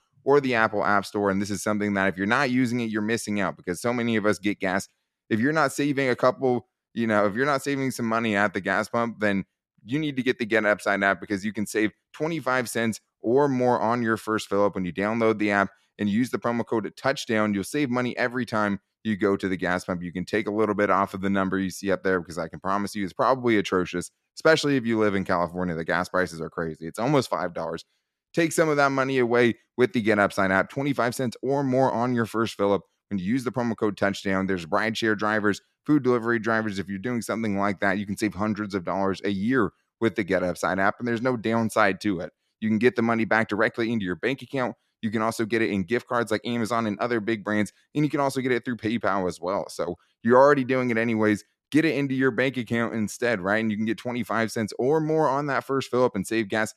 or the Apple App Store. And this is something that if you're not using it, you're missing out because so many of us get gas. If you're not saving a couple, you know, if you're not saving some money at the gas pump, then you need to get the Get Upside app because you can save twenty-five cents or more on your first fill-up when you download the app and use the promo code at Touchdown. You'll save money every time you go to the gas pump. You can take a little bit off of the number you see up there because I can promise you it's probably atrocious. Especially if you live in California, the gas prices are crazy. It's almost five dollars. Take some of that money away with the GetUpSign app: twenty-five cents or more on your first fill-up when you use the promo code Touchdown. There's ride-share drivers, food delivery drivers. If you're doing something like that, you can save hundreds of dollars a year with the GetUpSign app, and there's no downside to it. You can get the money back directly into your bank account. You can also get it in gift cards like Amazon and other big brands, and you can also get it through PayPal as well. So you're already doing it anyways. Get it into your bank account instead, right? And you can get 25 cents or more on that first fill up and save gas